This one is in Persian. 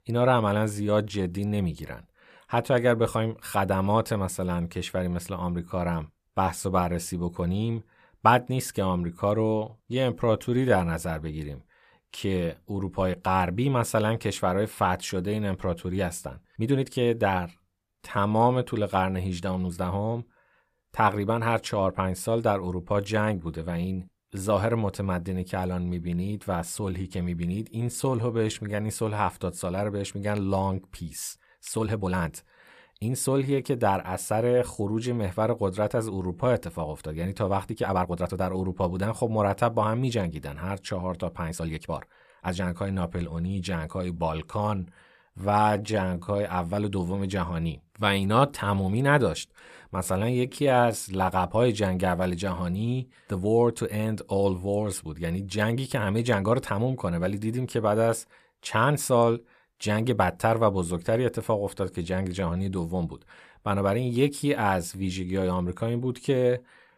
اینا رو عملا زیاد جدی نمیگیرند. حتی اگر بخوایم خدمات مثلا کشوری مثل آمریکا رو بحث و بررسی بکنیم بد نیست که آمریکا رو یه امپراتوری در نظر بگیریم که اروپای غربی مثلا کشورهای فتح شده این امپراتوری هستند میدونید که در تمام طول قرن 18 و 19 تقریبا هر 4 5 سال در اروپا جنگ بوده و این ظاهر متمدنی که الان میبینید و صلحی که میبینید این صلح رو بهش میگن این صلح 70 ساله رو بهش میگن لانگ پیس صلح بلند این صلحیه که در اثر خروج محور قدرت از اروپا اتفاق افتاد یعنی تا وقتی که ابر قدرت رو در اروپا بودن خب مرتب با هم می جنگیدن. هر چهار تا پنج سال یک بار از جنگ های ناپلونی، جنگ های بالکان و جنگ های اول و دوم جهانی و اینا تمومی نداشت مثلا یکی از لقب های جنگ اول جهانی The War to End All Wars بود یعنی جنگی که همه جنگ رو تموم کنه ولی دیدیم که بعد از چند سال جنگ بدتر و بزرگتری اتفاق افتاد که جنگ جهانی دوم بود بنابراین یکی از ویژگی های آمریکا این بود